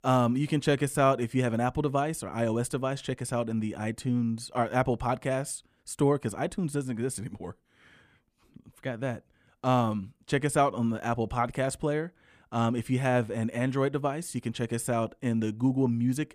um, you can check us out. If you have an Apple device or iOS device, check us out in the iTunes or Apple Podcast Store because iTunes doesn't exist anymore. Forgot that. Um, check us out on the Apple Podcast player. Um, if you have an Android device, you can check us out in the Google Music